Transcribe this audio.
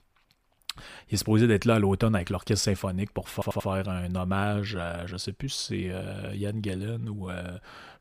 il est supposé d'être là à l'automne avec l'orchestre symphonique pour faire un hommage à, je sais plus, si c'est Yann uh, Galen ou, uh,